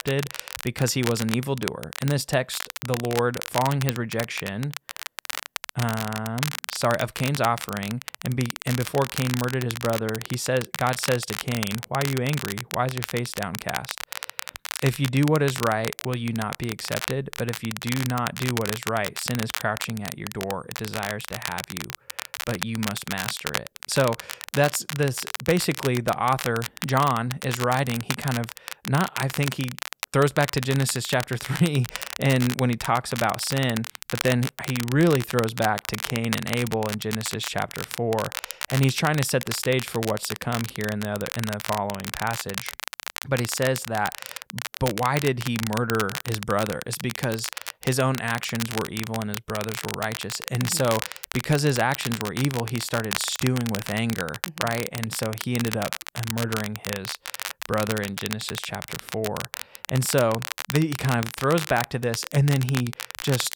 because he was an evildoer. In this text, the Lord, following his rejection um, sorry, of Cain's offering, and be, and before Cain murdered his brother, he says, God says to Cain, Why are you angry? Why is your face downcast? If you do what is right will you not be accepted but if you do not do what is right sin is crouching at your door it desires to have you but you must master it. So that's this basically the author John is writing he kind of not I think he throws back to Genesis chapter 3 and when he talks about sin but then he really throws back to Cain and Abel in Genesis chapter 4 and he's trying to set the stage for what's to come here in the other in the following passage. But he says that, but why did he murder his brother? It's because his own actions were evil and his brothers were righteous. And mm-hmm. so, because his actions were evil, he started stewing with anger, mm-hmm. right? And so, he ended up murdering his brother in Genesis chapter four. And so, the, he kind of throws back to this, and then he just